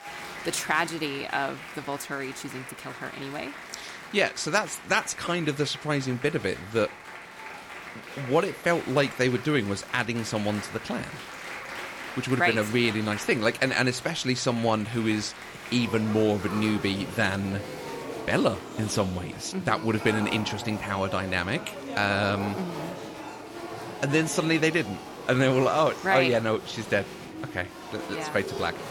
the tragedy of the Volturi choosing to kill her anyway. Yeah, so that's that's kind of the surprising bit of it that what it felt like they were doing was adding someone to the clan. Which would have right. been a really nice thing. Like, and, and, especially someone who is even more of a newbie than Bella in some ways. Mm-hmm. That would have been an interesting power dynamic. Um, mm-hmm. and then suddenly they didn't. And they were like, Oh, right. oh yeah, no, she's dead. Okay. Let, let's yeah. fade to black.